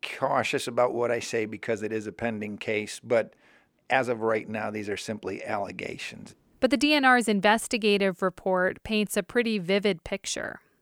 cautious about what I say because it is a pending case, but as of right now, these are simply allegations. But the DNR's investigative report paints a pretty vivid picture.